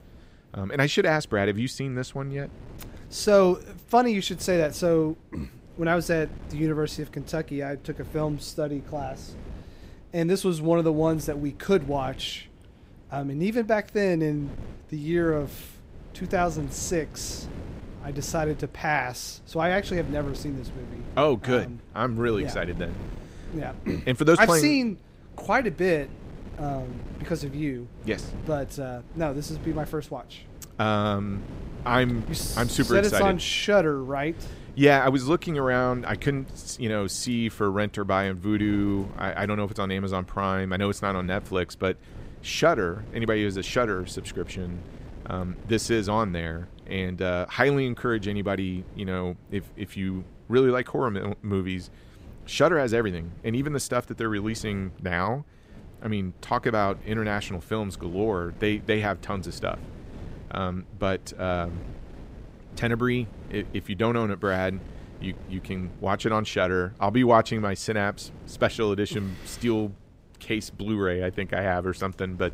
Um, and I should ask Brad, have you seen this one yet? So funny you should say that. So. When I was at the University of Kentucky, I took a film study class and this was one of the ones that we could watch. Um, and even back then in the year of 2006, I decided to pass. So I actually have never seen this movie. Oh good. Um, I'm really yeah. excited then. Yeah. and for those I've playing... seen quite a bit um, because of you. Yes. But uh, no, this is be my first watch. Um I'm you s- I'm super said excited. It's on Shutter, right? Yeah. I was looking around. I couldn't, you know, see for rent or buy in voodoo. I, I don't know if it's on Amazon prime. I know it's not on Netflix, but shutter anybody who has a shutter subscription, um, this is on there and, uh, highly encourage anybody, you know, if, if you really like horror movies, shutter has everything. And even the stuff that they're releasing now, I mean, talk about international films galore. They, they have tons of stuff. Um, but, um, Tenebry, if you don't own it brad you, you can watch it on shutter i'll be watching my synapse special edition steel case blu-ray i think i have or something